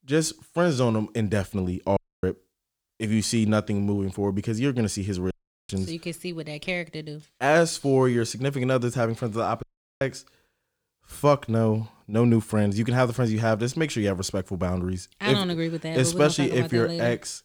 Just friend zone him indefinitely off rip if you see nothing moving forward because you're going to see his real intentions. So you can see what that character do. As for your significant others having friends of the opposite sex, fuck no. No new friends. You can have the friends you have. Just make sure you have respectful boundaries. I if, don't agree with that. Especially if that your later. ex,